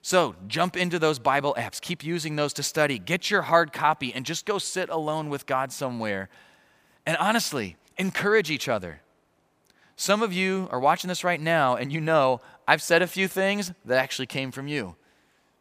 So jump into those Bible apps. Keep using those to study. Get your hard copy and just go sit alone with God somewhere. And honestly, encourage each other. Some of you are watching this right now and you know I've said a few things that actually came from you